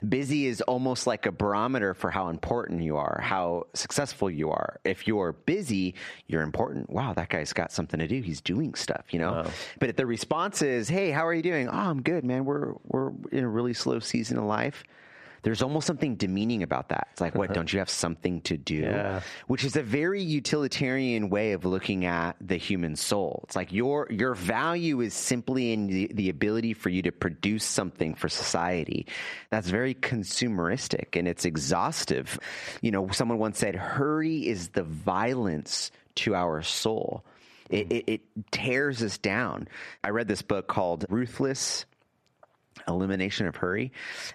busy is almost like a barometer for how important you are how successful you are if you're busy you're important wow that guy's got something to do he's doing stuff you know wow. but if the response is hey how are you doing oh i'm good man we're we're in a really slow season of life there's almost something demeaning about that it's like what uh-huh. don't you have something to do yeah. which is a very utilitarian way of looking at the human soul it's like your, your value is simply in the, the ability for you to produce something for society that's very consumeristic and it's exhaustive you know someone once said hurry is the violence to our soul mm. it, it, it tears us down i read this book called ruthless Elimination of hurry,